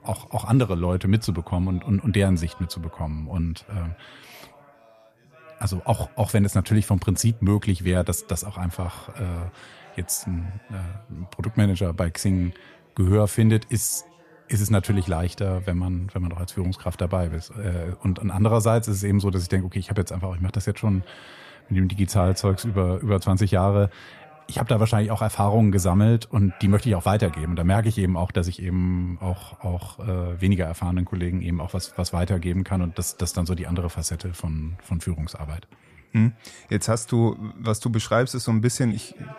äh, auch auch andere Leute mitzubekommen und und, und deren Sicht mitzubekommen und äh, also auch, auch wenn es natürlich vom Prinzip möglich wäre, dass das auch einfach äh, jetzt ein, äh, ein Produktmanager bei Xing Gehör findet, ist, ist es natürlich leichter, wenn man, wenn man doch als Führungskraft dabei ist. Äh, und an andererseits ist es eben so, dass ich denke, okay, ich habe jetzt einfach, auch, ich mache das jetzt schon mit dem Digitalzeugs über, über 20 Jahre. Ich habe da wahrscheinlich auch Erfahrungen gesammelt und die möchte ich auch weitergeben. Und da merke ich eben auch, dass ich eben auch auch äh, weniger erfahrenen Kollegen eben auch was was weitergeben kann und das das dann so die andere Facette von von Führungsarbeit. Hm. Jetzt hast du, was du beschreibst, ist so ein bisschen, ich